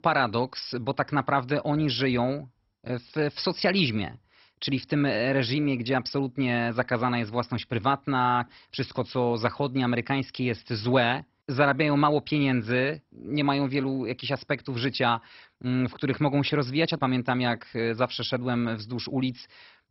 paradoks, bo tak naprawdę oni żyją w, w socjalizmie. Czyli w tym reżimie, gdzie absolutnie zakazana jest własność prywatna, wszystko co zachodnie amerykańskie jest złe, zarabiają mało pieniędzy, nie mają wielu jakichś aspektów życia, w których mogą się rozwijać. Ja pamiętam, jak zawsze szedłem wzdłuż ulic,